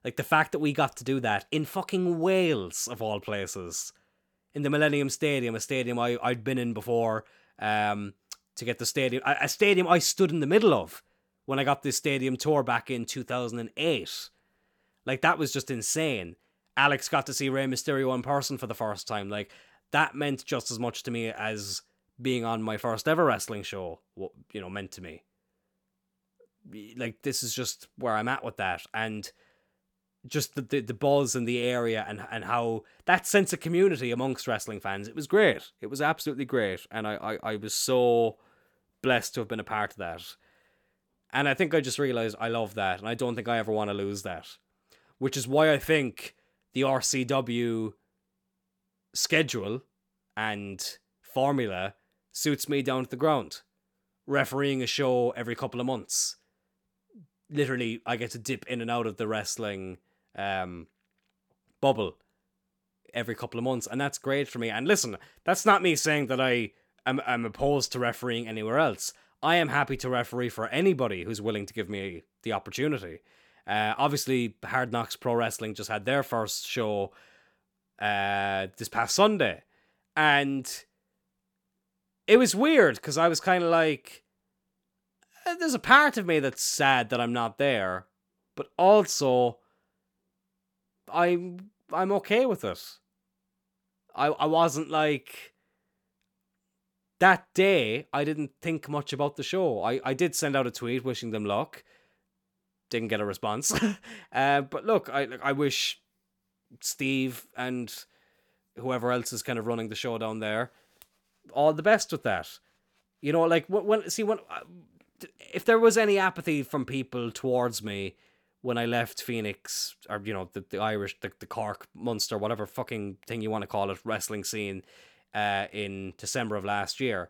Like the fact that we got to do that in fucking Wales, of all places, in the Millennium Stadium, a stadium I, I'd been in before, Um, to get the stadium, a stadium I stood in the middle of when I got this stadium tour back in 2008. Like that was just insane. Alex got to see Rey Mysterio in person for the first time. Like, that meant just as much to me as being on my first ever wrestling show, what, you know, meant to me. Like, this is just where I'm at with that. And just the, the, the buzz in the area and, and how that sense of community amongst wrestling fans, it was great. It was absolutely great. And I, I, I was so blessed to have been a part of that. And I think I just realised I love that. And I don't think I ever want to lose that. Which is why I think. The RCW schedule and formula suits me down to the ground. Refereeing a show every couple of months. Literally, I get to dip in and out of the wrestling um, bubble every couple of months, and that's great for me. And listen, that's not me saying that I am I'm opposed to refereeing anywhere else. I am happy to referee for anybody who's willing to give me the opportunity. Uh, obviously, Hard Knocks Pro Wrestling just had their first show uh, this past Sunday. And it was weird because I was kind of like, there's a part of me that's sad that I'm not there, but also I'm I'm okay with it. I, I wasn't like, that day, I didn't think much about the show. I, I did send out a tweet wishing them luck. Didn't get a response, uh, but look, I I wish Steve and whoever else is kind of running the show down there all the best with that. You know, like when see when if there was any apathy from people towards me when I left Phoenix or you know the, the Irish the the Cork monster whatever fucking thing you want to call it wrestling scene uh, in December of last year,